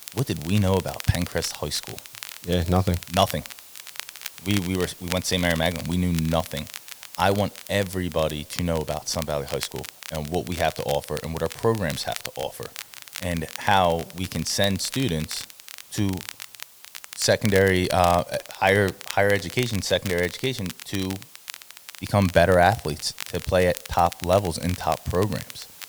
what did we know about Pencrest High School? Yeah, nothing. Nothing. We we were we went to St. Mary Magdalene. We knew nothing. I want everybody to know about Sun Valley High School and what we have to offer and what our programs have to offer, and how we can send students. To secondary, uh, higher higher education, secondary education to become better athletes to play at top levels in top programs,